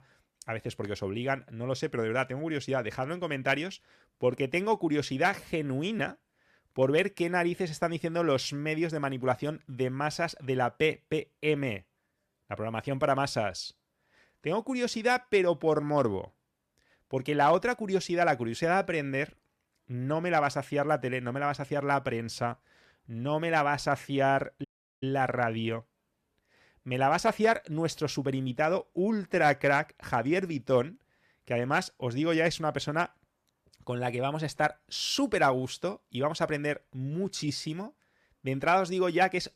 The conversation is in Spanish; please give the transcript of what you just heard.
a veces porque os obligan. No lo sé, pero de verdad tengo curiosidad, dejadlo en comentarios, porque tengo curiosidad genuina por ver qué narices están diciendo los medios de manipulación de masas de la PPM, la programación para masas. Tengo curiosidad, pero por morbo. Porque la otra curiosidad, la curiosidad de aprender, no me la vas a saciar la tele, no me la vas a saciar la prensa, no me la vas a saciar la radio. Me la vas a saciar nuestro superinvitado, ultra crack, Javier Bitón, que además, os digo ya, es una persona con la que vamos a estar súper a gusto y vamos a aprender muchísimo. De entrada os digo ya que es